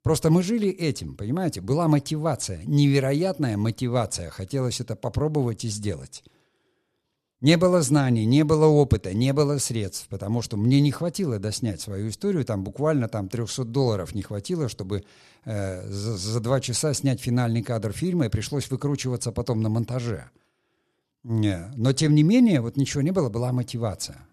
Просто мы жили этим, понимаете? Была мотивация, невероятная мотивация. Хотелось это попробовать и сделать. Не было знаний, не было опыта, не было средств, потому что мне не хватило доснять свою историю, там буквально там, 300 долларов не хватило, чтобы э, за, за два часа снять финальный кадр фильма и пришлось выкручиваться потом на монтаже. Не. Но тем не менее, вот ничего не было, была мотивация.